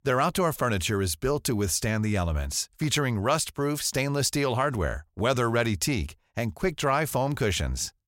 Their outdoor furniture is built to withstand the elements, featuring rust proof stainless steel hardware, weather ready teak, and quick dry foam cushions.